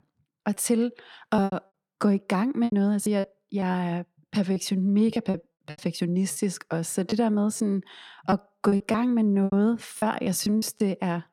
Og til at Gå i gang med noget, altså jeg, jeg er perfektion, mega per- perfektionistisk også, så det der med sådan at gå i gang med noget, før jeg synes, det er